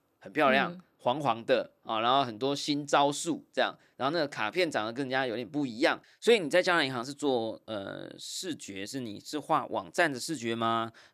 、很漂亮、嗯、黄黄的啊，然后很多新招数，这样，然后那个卡片长得更加有点不一样。所以你在将来银行是做呃视觉？是你是画网站的视觉吗